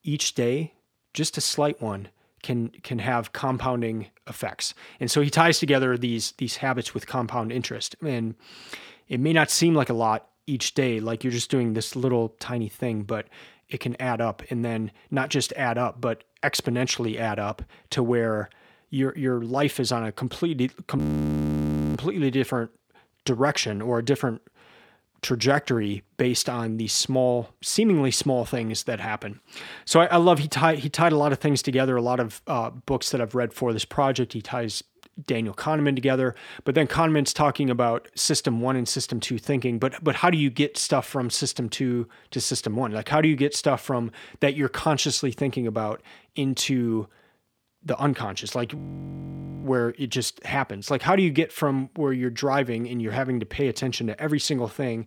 each day, just a slight one can can have compounding effects. And so he ties together these these habits with compound interest. And it may not seem like a lot each day, like you're just doing this little tiny thing, but it can add up, and then not just add up, but exponentially add up to where your your life is on a completely completely different direction or a different trajectory based on these small, seemingly small things that happen. So I, I love he tied he tied a lot of things together. A lot of uh, books that I've read for this project, he ties. Daniel Kahneman together but then Kahneman's talking about system 1 and system 2 thinking but but how do you get stuff from system 2 to system 1 like how do you get stuff from that you're consciously thinking about into the unconscious like where it just happens like how do you get from where you're driving and you're having to pay attention to every single thing